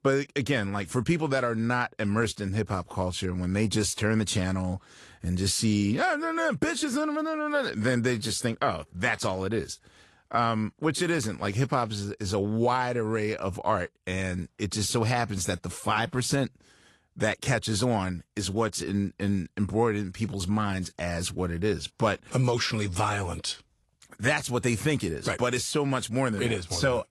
but again, like for people that are not immersed in hip hop culture, when they just turn the channel and just see, oh, no, no, bitches, nah, nah, nah, then they just think, oh, that's all it is. Um, which it isn't like hip hop is, is a wide array of art and it just so happens that the 5% that catches on is what's in, in embroidered in people's minds as what it is, but emotionally violent, that's what they think it is, right. but it's so much more than it that. Is more than so